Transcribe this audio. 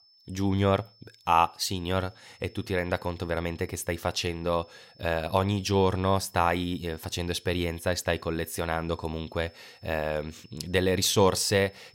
Junior a senior, e tu ti renda conto veramente che stai facendo. Eh, ogni giorno stai eh, facendo esperienza e stai collezionando comunque eh, delle risorse